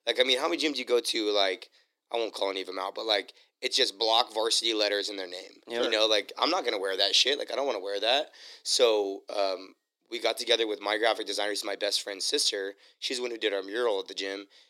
Like, I mean, how many gyms do you go to, like, I won't call any of them out, but like, it's just block varsity letters in their name. Yep. You know, like, I'm not going to wear that shit. Like, I don't want to wear that. So, um, we got together with my graphic designer, who's my best friend's sister. She's the one who did our mural at the gym.